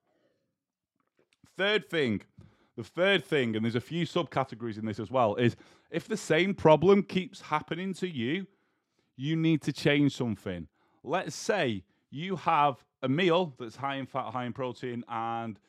Third thing. The third thing, and there's a few subcategories in this as well, is if the same problem keeps happening to you, you need to change something. Let's say you have a meal that's high in fat, high in protein and